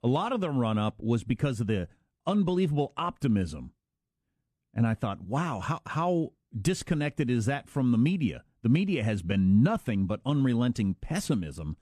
a lot of the run up was because of the unbelievable optimism. And I thought, wow, how, how disconnected is that from the media? The media has been nothing but unrelenting pessimism